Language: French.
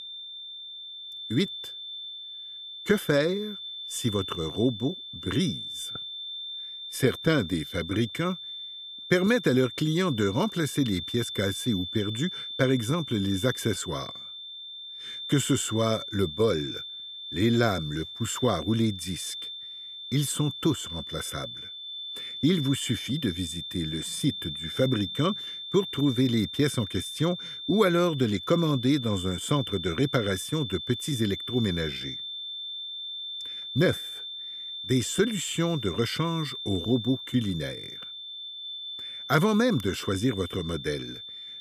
8. Que faire si votre robot brise Certains des fabricants permettent à leurs clients de remplacer les pièces cassées ou perdues, par exemple les accessoires. Que ce soit le bol, les lames, le poussoir ou les disques, ils sont tous remplaçables. Il vous suffit de visiter le site du fabricant pour trouver les pièces en question ou alors de les commander dans un centre de réparation de petits électroménagers. 9. Des solutions de rechange aux robots culinaires. Avant même de choisir votre modèle,